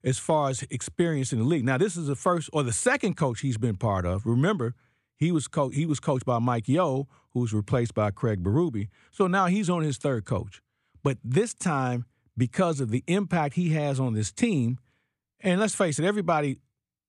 as far as experience in the league. Now, this is the first or the second coach he's been part of, remember, he was co- he was coached by Mike Yo, who was replaced by Craig Barubi. So now he's on his third coach. But this time, because of the impact he has on this team, and let's face it, everybody